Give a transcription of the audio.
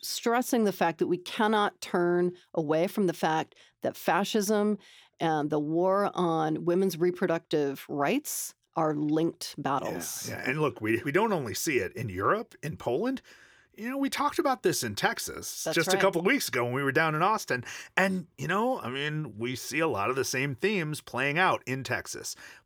stressed the fact that we cannot turn away from the fact that fascism and the war on women's reproductive rights are linked battles yeah, yeah. and look we, we don't only see it in europe in poland you know we talked about this in texas That's just right. a couple of weeks ago when we were down in austin and you know i mean we see a lot of the same themes playing out in texas